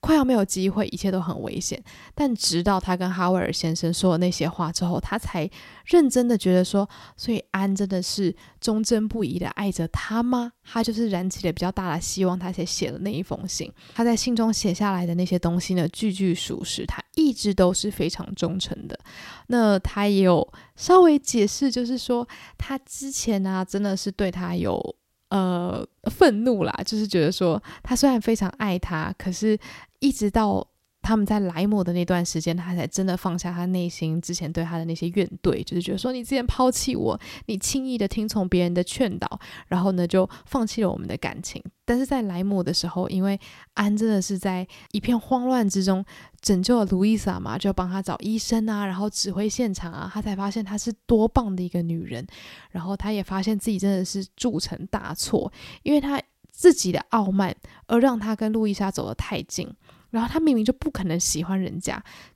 快要没有机会，一切都很危险。但直到他跟哈威尔先生说那些话之后，他才认真的觉得说，所以安真的是忠贞不移的爱着他吗？他就是燃起了比较大的希望。他才写的那一封信，他在信中写下来的那些东西呢，句句属实。他一直都是非常忠诚的。那他也有稍微解释，就是说他之前呢、啊，真的是对他有。呃，愤怒啦，就是觉得说，他虽然非常爱他，可是，一直到他们在莱姆的那段时间，他才真的放下他内心之前对他的那些怨怼，就是觉得说，你之前抛弃我，你轻易的听从别人的劝导，然后呢，就放弃了我们的感情。但是在莱姆的时候，因为安真的是在一片慌乱之中。拯救了露易莎嘛，就帮他找医生啊，然后指挥现场啊，他才发现她是多棒的一个女人，然后他也发现自己真的是铸成大错，因为他自己的傲慢而让他跟路易莎走得太近，然后他明明就不可能喜欢人家